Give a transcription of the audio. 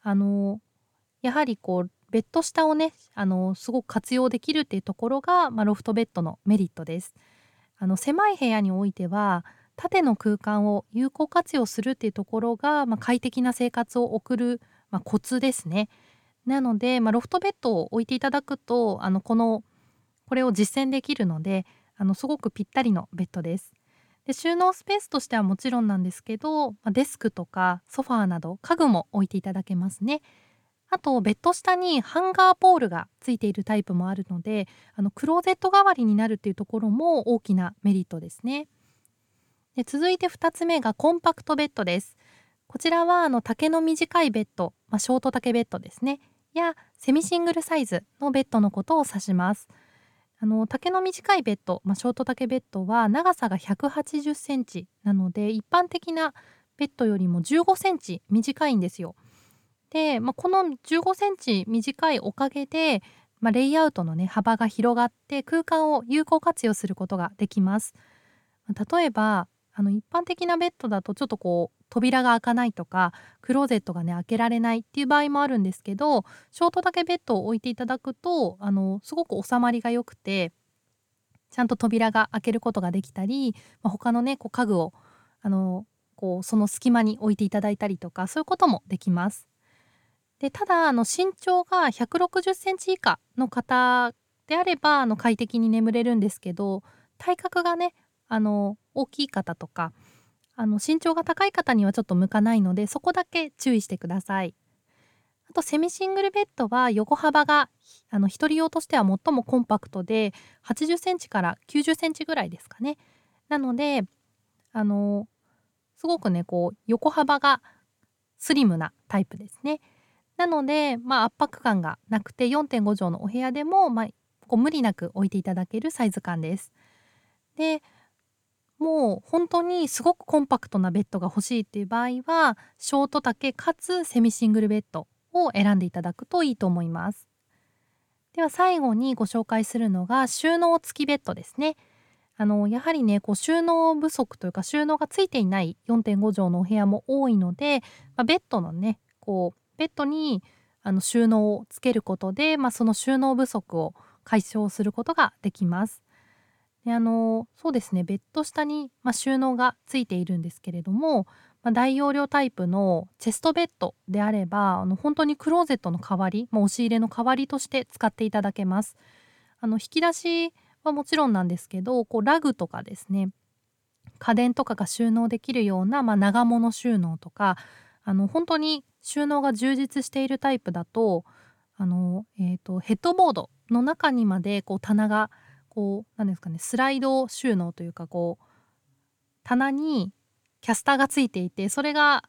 やはりこう、ベッド下をねあのすごく活用できるっていうところが、まあ、ロフトベッドのメリットですあの狭い部屋においては縦の空間を有効活用するっていうところが、まあ、快適な生活を送る、まあ、コツですねなので、まあ、ロフトベッドを置いていただくとあのこのこれを実践できるのであのすごくぴったりのベッドですで収納スペースとしてはもちろんなんですけど、まあ、デスクとかソファーなど家具も置いていただけますねあとベッド下にハンガーポールがついているタイプもあるのであのクローゼット代わりになるっていうところも大きなメリットですねで続いて2つ目がコンパクトベッドですこちらは竹の,の短いベッド、まあ、ショート丈ベッドですねやセミシングルサイズのベッドのことを指します竹の,の短いベッド、まあ、ショート丈ベッドは長さが 180cm なので一般的なベッドよりも 15cm 短いんですよでまあ、この1 5ンチ短いおかげで、まあ、レイアウトのね幅が広がが広って空間を有効活用すすることができます例えばあの一般的なベッドだとちょっとこう扉が開かないとかクローゼットがね開けられないっていう場合もあるんですけどショートだけベッドを置いていただくとあのすごく収まりがよくてちゃんと扉が開けることができたりほか、まあのねこう家具をあのこうその隙間に置いていただいたりとかそういうこともできます。でただあの身長が1 6 0ンチ以下の方であればあの快適に眠れるんですけど体格がねあの大きい方とかあの身長が高い方にはちょっと向かないのでそこだけ注意してくださいあとセミシングルベッドは横幅があの一人用としては最もコンパクトで8 0ンチから9 0ンチぐらいですかねなのであのすごくねこう横幅がスリムなタイプですねなのでまあ圧迫感がなくて4.5畳のお部屋でもまあ、こ無理なく置いていただけるサイズ感です。でもう本当にすごくコンパクトなベッドが欲しいっていう場合はショート丈かつセミシングルベッドを選んでいただくといいと思います。では最後にご紹介するのが収納付きベッドですね。あのやはりねこう収納不足というか収納がついていない4.5畳のお部屋も多いので、まあ、ベッドのねこうベッドに収収納納ををつけるるここととでで、まあ、その収納不足を解消すすができますであのそうです、ね、ベッド下に、まあ、収納がついているんですけれども、まあ、大容量タイプのチェストベッドであればあの本当にクローゼットの代わり、まあ、押し入れの代わりとして使っていただけますあの引き出しはもちろんなんですけどこうラグとかですね家電とかが収納できるような、まあ、長物収納とかあの本当に収納が充実しているタイプだと,あの、えー、とヘッドボードの中にまでこう棚がこう何ですか、ね、スライド収納というかこう棚にキャスターがついていてそれが